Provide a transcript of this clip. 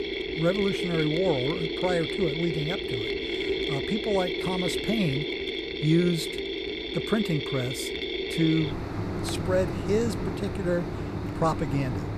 Revolutionary War, or prior to it, leading up to it, uh, people like Thomas Paine used the printing press to spread his particular propaganda.